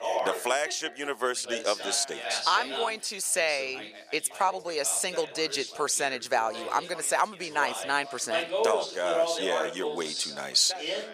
The flagship university of this state. I'm going to say it's probably a single-digit percentage value. I'm going to say I'm going to be nice. Nine percent. Oh gosh, yeah, you're way too nice.